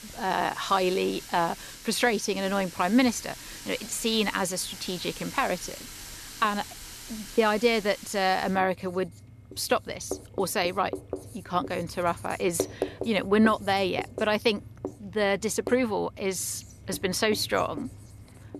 Uh, highly uh, frustrating and annoying Prime Minister. You know, it's seen as a strategic imperative, and the idea that uh, America would stop this or say, "Right, you can't go into Rafa," is, you know, we're not there yet. But I think the disapproval is has been so strong.